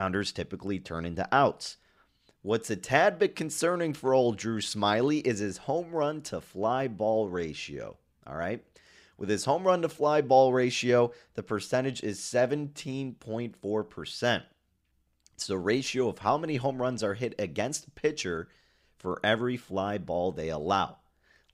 typically turn into outs. What's a tad bit concerning for old Drew Smiley is his home run to fly ball ratio, all right? With his home run to fly ball ratio, the percentage is 17.4%. It's the ratio of how many home runs are hit against pitcher for every fly ball they allow.